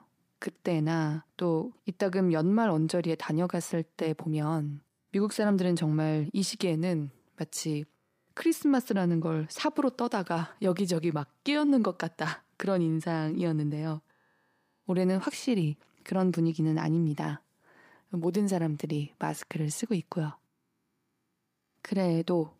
그때나 또 이따금 연말 언저리에 다녀갔을 때 보면 미국 사람들은 정말 이 시기에는 마치 크리스마스라는 걸 삽으로 떠다가 여기저기 막 끼얹는 것 같다. 그런 인상이었는데요. 올해는 확실히 그런 분위기는 아닙니다. 모든 사람들이 마스크를 쓰고 있고요. 그래도